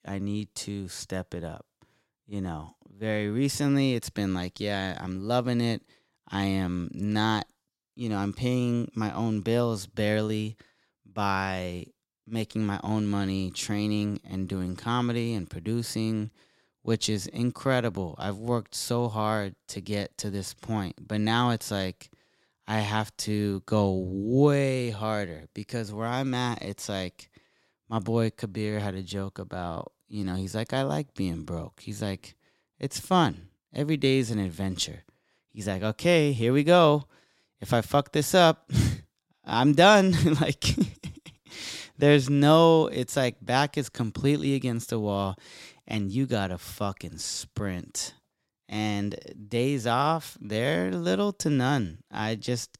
I need to step it up you know, very recently it's been like, yeah, I'm loving it. I am not, you know, I'm paying my own bills barely by making my own money training and doing comedy and producing, which is incredible. I've worked so hard to get to this point, but now it's like I have to go way harder because where I'm at, it's like my boy Kabir had a joke about. You know, he's like, I like being broke. He's like, it's fun. Every day is an adventure. He's like, okay, here we go. If I fuck this up, I'm done. like, there's no, it's like back is completely against the wall and you got to fucking sprint. And days off, they're little to none. I just